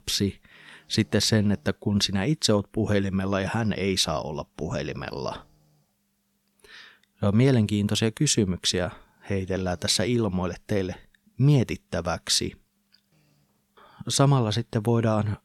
sitten sen, että kun sinä itse olet puhelimella ja hän ei saa olla puhelimella. Se on mielenkiintoisia kysymyksiä. Heitellään tässä ilmoille teille mietittäväksi. Samalla sitten voidaan